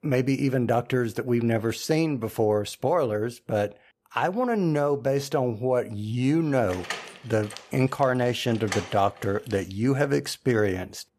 maybe even doctors that we've never seen before—spoilers. But I want to know, based on what you know, the incarnations of the doctor that you have experienced.